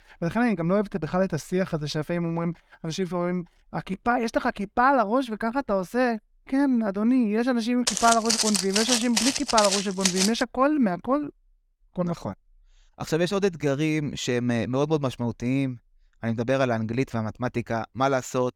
ולכן אני גם לא אוהב בכלל את השיח הזה, שאפילו הם אומרים, אנשים פעמים אומרים, הכיפה, יש לך כיפה על הראש וככה אתה עושה, כן, אדוני, יש אנשים עם כיפה על הראש שגונבים, ויש אנשים בלי כיפה על הראש שגונבים, יש הכל, מהכל, נכון. עכשיו, יש עוד אני מדבר על האנגלית והמתמטיקה, מה